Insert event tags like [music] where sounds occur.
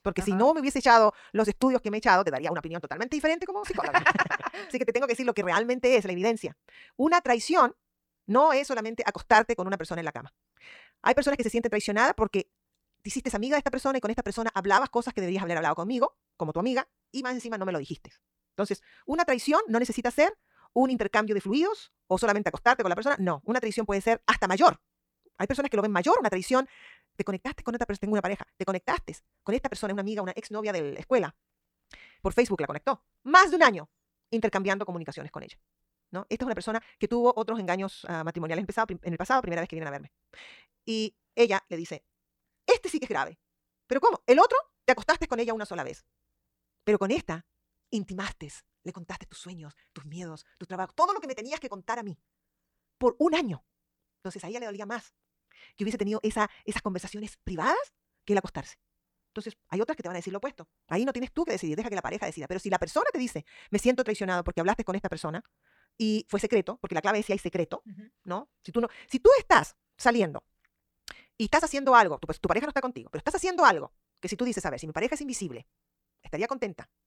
porque Ajá. si no me hubiese echado los estudios que me he echado, te daría una opinión totalmente diferente como psicóloga. [risa] [risa] Así que te tengo que decir lo que realmente es la evidencia. Una traición no es solamente acostarte con una persona en la cama. Hay personas que se sienten traicionadas porque te hiciste amiga de esta persona y con esta persona hablabas cosas que deberías haber hablado conmigo, como tu amiga, y más encima no me lo dijiste. Entonces, una traición no necesita ser un intercambio de fluidos. ¿O solamente acostarte con la persona? No, una traición puede ser hasta mayor. Hay personas que lo ven mayor, una traición... Te conectaste con esta persona, tengo una pareja, te conectaste con esta persona, una amiga, una exnovia de la escuela. Por Facebook la conectó. Más de un año intercambiando comunicaciones con ella. ¿No? Esta es una persona que tuvo otros engaños uh, matrimoniales en el, pasado, prim- en el pasado, primera vez que vienen a verme. Y ella le dice, este sí que es grave, pero ¿cómo? El otro te acostaste con ella una sola vez, pero con esta intimaste, le contaste tus sueños, tus miedos, tus trabajos, todo lo que me tenías que contar a mí por un año. Entonces a ella le dolía más que hubiese tenido esa, esas conversaciones privadas que el acostarse. Entonces hay otras que te van a decir lo opuesto. Ahí no tienes tú que decidir, deja que la pareja decida. Pero si la persona te dice, me siento traicionado porque hablaste con esta persona y fue secreto, porque la clave es si hay secreto, uh-huh. ¿no? Si tú no, si tú estás saliendo. Y estás haciendo algo, tu, tu pareja no está contigo, pero estás haciendo algo que si tú dices, a ver, si mi pareja es invisible, estaría contenta